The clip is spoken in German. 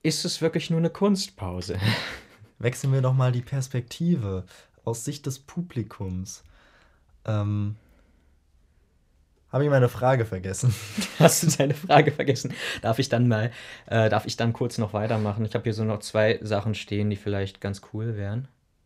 ist es wirklich nur eine Kunstpause? Wechseln wir doch mal die Perspektive aus Sicht des Publikums. Ähm habe ich meine Frage vergessen? Hast du deine Frage vergessen? Darf ich dann mal, äh, darf ich dann kurz noch weitermachen? Ich habe hier so noch zwei Sachen stehen, die vielleicht ganz cool wären.